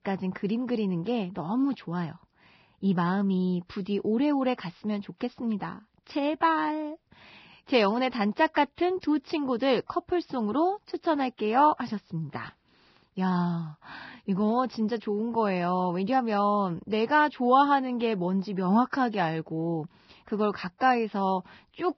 그림 그리는 게 너무 좋아요. 이 마음이 부디 오래오래 갔으면 좋겠습니다. 제발! 제 영혼의 단짝 같은 두 친구들 커플송으로 추천할게요. 하셨습니다. 야, 이거 진짜 좋은 거예요. 왜냐하면 내가 좋아하는 게 뭔지 명확하게 알고 그걸 가까이서